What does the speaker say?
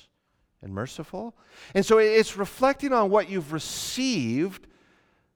and merciful? And so it's reflecting on what you've received